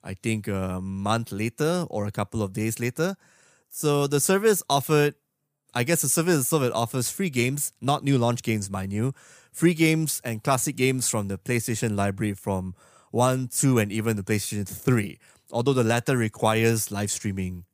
I think a month later or a couple of days later. So the service offered I guess the service itself it offers free games, not new launch games, mind you, free games and classic games from the PlayStation library from one, two, and even the PlayStation 3, although the latter requires live streaming,